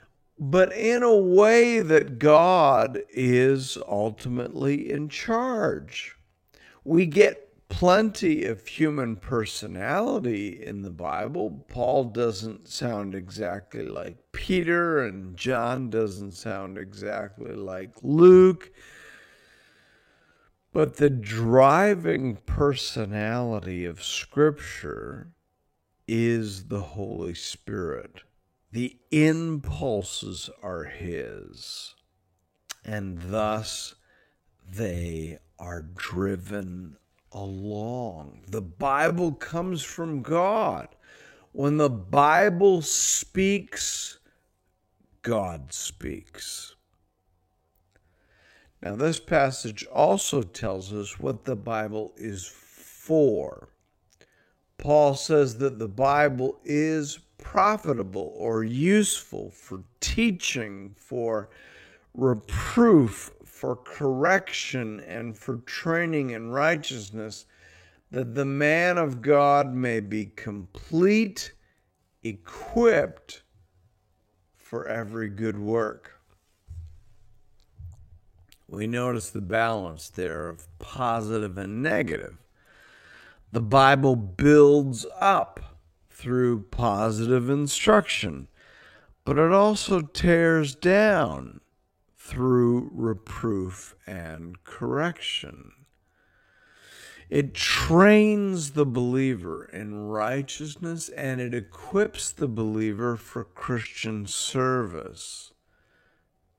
but in a way that God is ultimately in charge. We get plenty of human personality in the Bible. Paul doesn't sound exactly like Peter, and John doesn't sound exactly like Luke. But the driving personality of Scripture is the Holy Spirit. The impulses are His, and thus they are driven along. The Bible comes from God. When the Bible speaks, God speaks. Now, this passage also tells us what the Bible is for. Paul says that the Bible is profitable or useful for teaching, for reproof, for correction, and for training in righteousness, that the man of God may be complete, equipped for every good work. We notice the balance there of positive and negative. The Bible builds up through positive instruction, but it also tears down through reproof and correction. It trains the believer in righteousness and it equips the believer for Christian service.